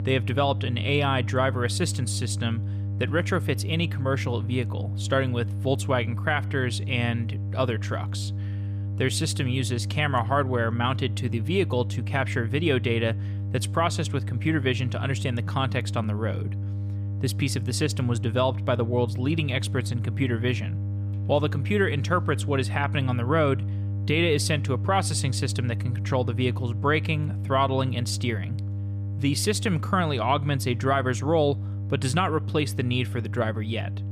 They have developed an AI driver assistance system that retrofits any commercial vehicle, starting with Volkswagen Crafters and other trucks. Their system uses camera hardware mounted to the vehicle to capture video data that's processed with computer vision to understand the context on the road. This piece of the system was developed by the world's leading experts in computer vision. While the computer interprets what is happening on the road, data is sent to a processing system that can control the vehicle's braking, throttling, and steering. The system currently augments a driver's role, but does not replace the need for the driver yet.